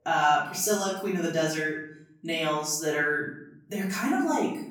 uh, Priscilla Queen of the Desert nails that are they're kind of like